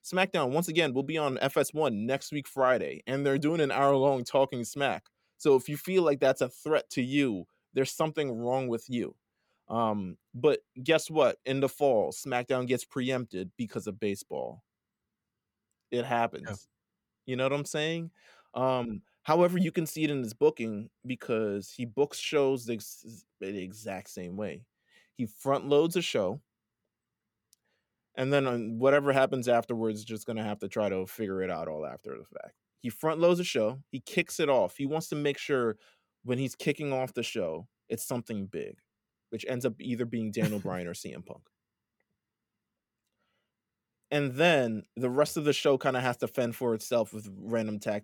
SmackDown once again will be on FS1 next week Friday, and they're doing an hour long talking Smack. So if you feel like that's a threat to you, there's something wrong with you. Um, but guess what? In the fall, SmackDown gets preempted because of baseball. It happens, yeah. you know what I'm saying. Um, however, you can see it in his booking because he books shows the, ex- the exact same way. He front loads a show, and then on whatever happens afterwards, just gonna have to try to figure it out all after the fact. He front loads a show. He kicks it off. He wants to make sure when he's kicking off the show, it's something big, which ends up either being Daniel Bryan or CM Punk. And then the rest of the show kind of has to fend for itself with random tag